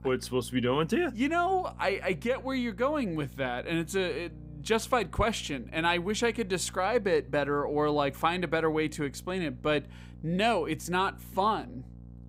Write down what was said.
what it's supposed to be doing to you? You know, I, I get where you're going with that. And it's a, a justified question. And I wish I could describe it better or like find a better way to explain it. But no, it's not fun.